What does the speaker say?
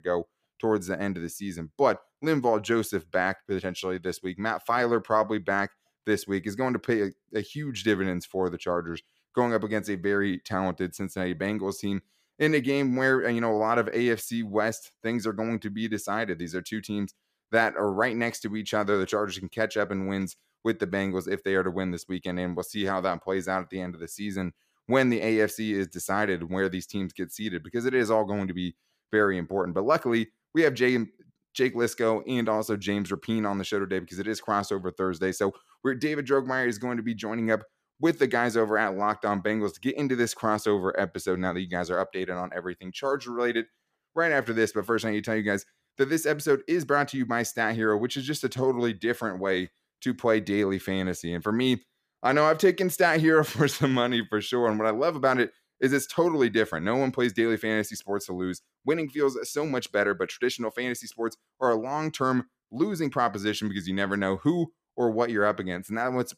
go towards the end of the season. But Linval Joseph back potentially this week. Matt Filer probably back this week is going to pay a, a huge dividends for the Chargers. Going up against a very talented Cincinnati Bengals team in a game where you know a lot of AFC West things are going to be decided. These are two teams that are right next to each other. The Chargers can catch up and wins with the Bengals if they are to win this weekend, and we'll see how that plays out at the end of the season when the AFC is decided and where these teams get seated because it is all going to be very important. But luckily, we have Jay, Jake Jake Lisko and also James Rapine on the show today because it is crossover Thursday. So where David Drogmeyer is going to be joining up with the guys over at Locked On Bengals to get into this crossover episode now that you guys are updated on everything charge related right after this but first I need to tell you guys that this episode is brought to you by Stat Hero which is just a totally different way to play daily fantasy and for me I know I've taken Stat Hero for some money for sure and what I love about it is it's totally different no one plays daily fantasy sports to lose winning feels so much better but traditional fantasy sports are a long-term losing proposition because you never know who or what you're up against, and that's